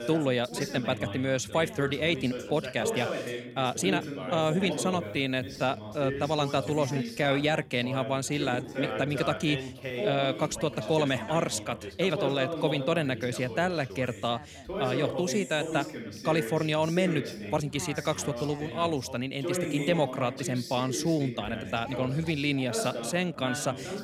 tullut ja sitten pätkähti myös 538-podcast. Siinä hyvin sanottiin, että tavallaan tämä tulos nyt käy järkeen ihan vain sillä, että tai minkä takia 2003 arskat eivät olleet kovin todennäköisiä tällä kertaa, johtuu siitä, että Kalifornia on mennyt varsinkin siitä 2000-luvun alusta niin entistäkin demokraattisempaan suuntaan. että Tämä on hyvin linjassa sen kanssa.